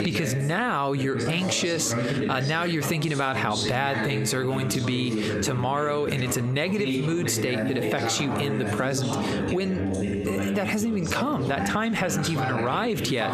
because now you're anxious uh, now you're thinking about how bad things are going to be tomorrow and it's a negative mood state that affects you in the present when that hasn't even come that time hasn't even arrived yet